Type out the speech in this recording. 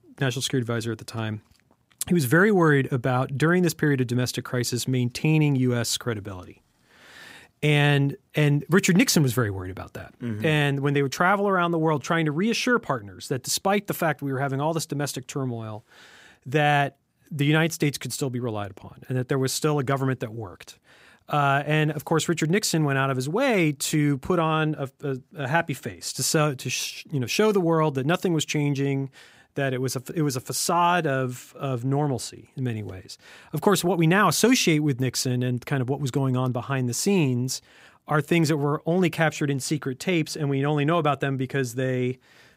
national security advisor at the time. he was very worried about, during this period of domestic crisis, maintaining u.s. credibility. and, and richard nixon was very worried about that. Mm-hmm. and when they would travel around the world, trying to reassure partners that despite the fact that we were having all this domestic turmoil, that the united states could still be relied upon and that there was still a government that worked. Uh, and of course, Richard Nixon went out of his way to put on a, a, a happy face to, so, to sh- you know, show the world that nothing was changing, that it was a, it was a facade of of normalcy in many ways. Of course, what we now associate with Nixon and kind of what was going on behind the scenes are things that were only captured in secret tapes, and we only know about them because they